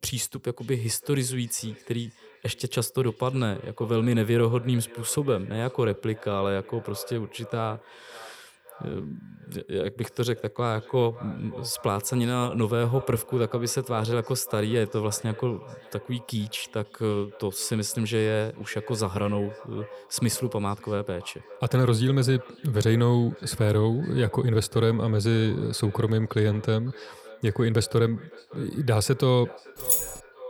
historizující, který ještě často dopadne jako velmi nevěrohodným způsobem, ne jako replika, ale jako prostě určitá jak bych to řekl, taková jako splácení na nového prvku, tak aby se tvářil jako starý a je to vlastně jako takový kýč, tak to si myslím, že je už jako zahranou smyslu památkové péče. A ten rozdíl mezi veřejnou sférou jako investorem a mezi soukromým klientem jako investorem dá se to